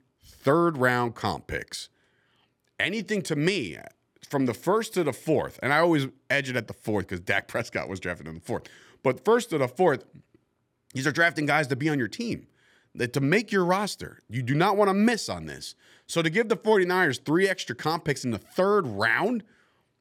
third round comp picks. Anything to me. From the first to the fourth, and I always edge it at the fourth because Dak Prescott was drafted in the fourth. But first to the fourth, these are drafting guys to be on your team, that to make your roster. You do not want to miss on this. So to give the 49ers three extra comp picks in the third round,